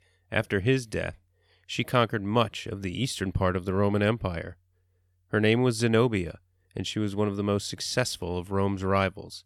after his death, she conquered much of the eastern part of the Roman empire. Her name was Zenobia. And she was one of the most successful of Rome's rivals.